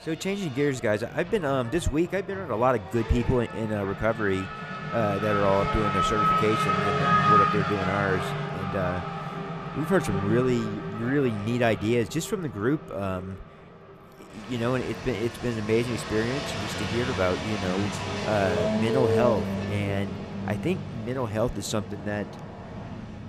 So changing gears, guys, I've been um this week I've been with a lot of good people in, in uh, recovery, uh, that are all up doing their certifications and, and we're up there doing ours and uh, we've heard some really really neat ideas just from the group, um, you know and it's been it's been an amazing experience and just to hear about you know uh, mental health and I think mental health is something that